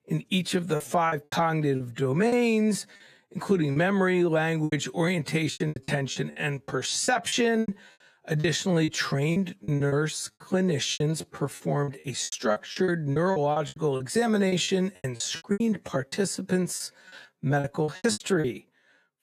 in each of the five cognitive domains, including memory, language, orientation, attention, and perception. Additionally, trained nurse clinicians performed a structured neurological examination and screened participants' medical history.